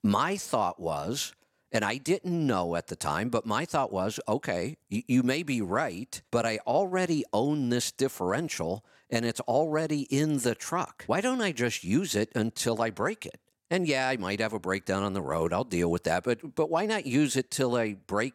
My thought was, and I didn't know at the time, but my thought was okay, you may be right, but I already own this differential and it's already in the truck. Why don't I just use it until I break it? And yeah, I might have a breakdown on the road. I'll deal with that. But, but why not use it till I